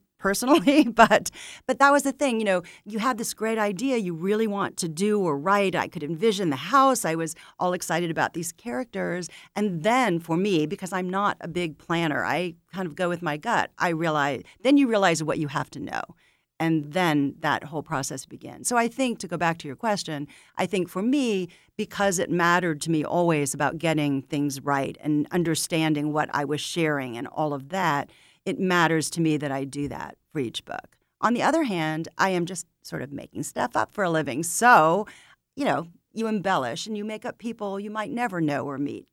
personally, but but that was the thing. you know, you had this great idea. You really want to do or write. I could envision the house. I was all excited about these characters. And then for me, because I'm not a big planner, I kind of go with my gut, I realize then you realize what you have to know. And then that whole process begins. So I think to go back to your question, I think for me, because it mattered to me always about getting things right and understanding what I was sharing and all of that, it matters to me that i do that for each book on the other hand i am just sort of making stuff up for a living so you know you embellish and you make up people you might never know or meet